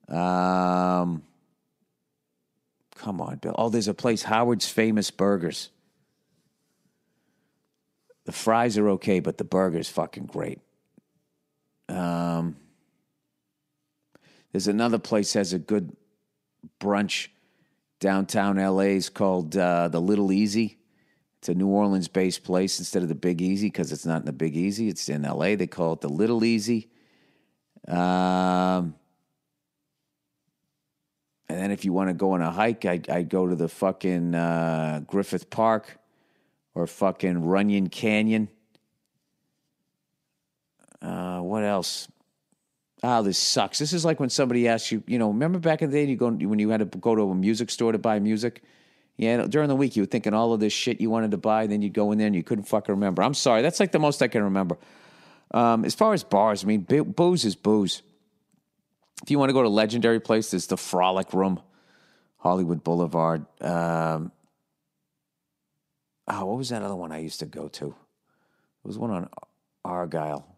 Um, come on, Bill. Oh, there's a place, Howard's Famous Burgers. The fries are okay, but the burger's fucking great. Um, there's another place that has a good brunch downtown. LA's is called uh, the Little Easy. It's a New Orleans based place instead of the Big Easy because it's not in the Big Easy. It's in LA. They call it the Little Easy. Um, and then if you want to go on a hike, I'd I go to the fucking uh, Griffith Park or fucking Runyon Canyon. Uh, what else? Oh, this sucks. This is like when somebody asks you, you know, remember back in the day when you, go, when you had to go to a music store to buy music? Yeah, during the week, you were thinking all of this shit you wanted to buy, and then you'd go in there and you couldn't fucking remember. I'm sorry. That's like the most I can remember. Um, as far as bars, I mean, booze is booze. If you want to go to legendary place, there's the Frolic Room, Hollywood Boulevard. Um, oh, what was that other one I used to go to? It was one on Argyle